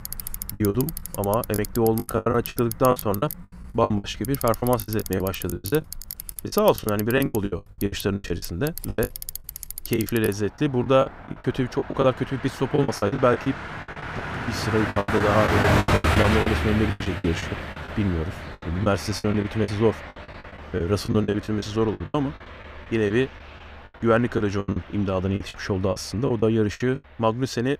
diyordum. Ama emekli olma kararını açıkladıktan sonra bambaşka bir performans izletmeye başladı bize. E sağ olsun yani bir renk oluyor yarışların içerisinde ve keyifli lezzetli. Burada kötü çok o kadar kötü bir pit stop olmasaydı belki yani bir sıra yukarıda daha olabilirdi. Belki Landon Ales'in önünde bitirecekti yarışı. Bilmiyoruz. Yani bir Mercedes'in önünde bitirmesi zor. E, Russell'ın önünde bitirmesi zor olurdu ama yine bir güvenlik aracı onun imdadına yetişmiş oldu aslında. O da yarışı Magnussen'i